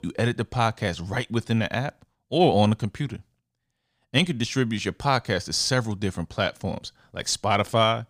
you edit the podcast right within the app or on the computer. Anchor distributes your podcast to several different platforms like Spotify,